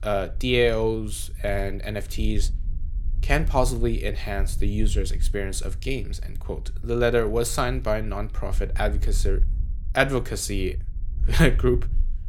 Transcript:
daos and nfts can possibly enhance the user's experience of games end quote the letter was signed by non nonprofit advocacy advocacy group